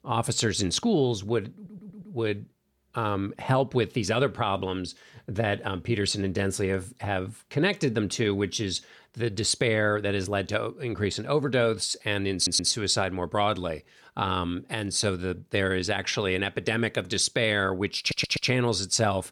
officers in schools would would um, help with these other problems that um, peterson and densley have, have connected them to which is the despair that has led to increase in overdose and in suicide more broadly um, and so the, there is actually an epidemic of despair which channels itself